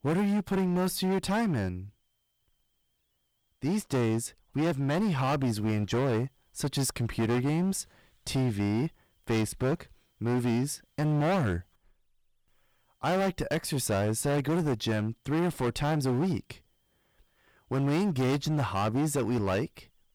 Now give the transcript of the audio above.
What are you putting most of your time in? These days, we have many hobbies we enjoy, such as computer games, TV, Facebook, movies, and more. I like to exercise, so I go to the gym three or four times a week. When we engage in the hobbies that we like,